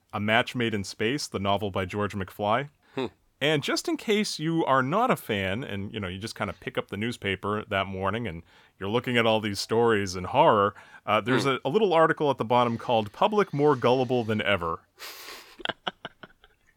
a match made in space the novel by george mcfly hmm. and just in case you are not a fan and you know you just kind of pick up the newspaper that morning and you're looking at all these stories and horror uh, there's hmm. a, a little article at the bottom called public more gullible than ever